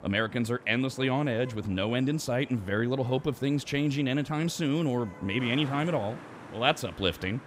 Americans are endlessly on edge with no end in sight and very little hope of things changing anytime soon or maybe anytime at all. Well, that's uplifting.